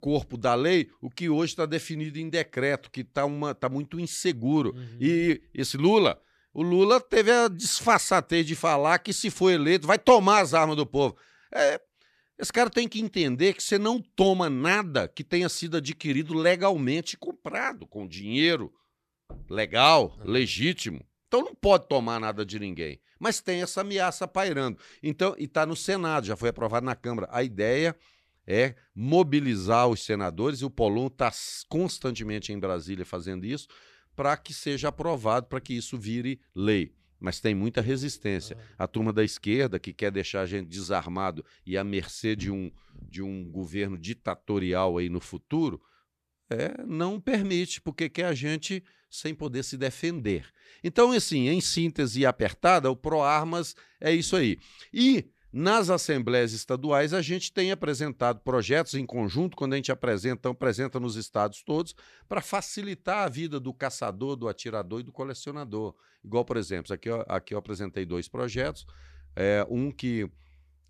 corpo da lei o que hoje está definido em decreto, que tá, uma, tá muito inseguro. Uhum. E esse Lula, o Lula teve a desfaçatez de falar que, se for eleito, vai tomar as armas do povo. É, esse cara tem que entender que você não toma nada que tenha sido adquirido legalmente e comprado, com dinheiro legal, legítimo. Então não pode tomar nada de ninguém. Mas tem essa ameaça pairando. Então, e está no Senado, já foi aprovado na Câmara. A ideia é mobilizar os senadores e o Polon está constantemente em Brasília fazendo isso para que seja aprovado para que isso vire lei mas tem muita resistência ah. a turma da esquerda que quer deixar a gente desarmado e à mercê de um, de um governo ditatorial aí no futuro é, não permite porque quer a gente sem poder se defender então assim em síntese apertada o pro armas é isso aí e nas assembleias estaduais, a gente tem apresentado projetos em conjunto, quando a gente apresenta, apresenta nos estados todos, para facilitar a vida do caçador, do atirador e do colecionador. Igual, por exemplo, aqui, ó, aqui eu apresentei dois projetos: é, um que